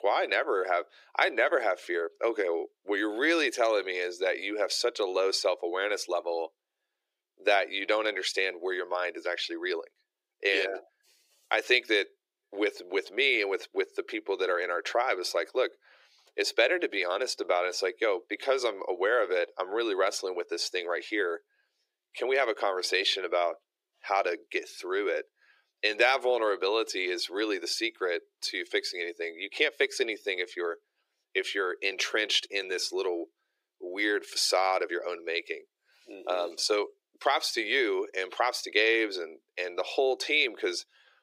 "Well, I never have, I never have fear," okay, well, what you're really telling me is that you have such a low self awareness level that you don't understand where your mind is actually reeling. And yeah. I think that with with me and with with the people that are in our tribe, it's like, look, it's better to be honest about it. It's like, yo, because I'm aware of it, I'm really wrestling with this thing right here. Can we have a conversation about how to get through it? And that vulnerability is really the secret to fixing anything. You can't fix anything if you're, if you're entrenched in this little weird facade of your own making. Mm-hmm. Um, so props to you, and props to Gabe's and and the whole team because